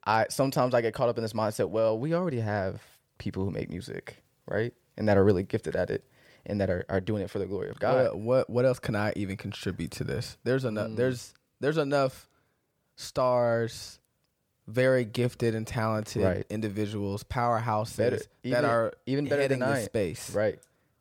I sometimes I get caught up in this mindset, Well, we already have people who make music, right? And that are really gifted at it and that are, are doing it for the glory of God. But, what what else can I even contribute to this? There's another mm. there's there's enough stars very gifted and talented right. individuals powerhouses better, that even, are even better heading than the i space. am right